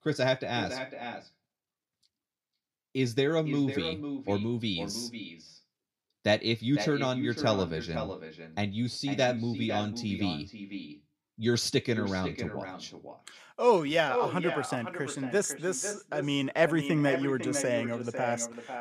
Chris, I have to ask, is there a movie? Or movies that if you turn on your television and you see that movie on TV, you're sticking around to watch. Oh yeah, a hundred percent, Christian. This this, I mean, everything that you were just saying over the past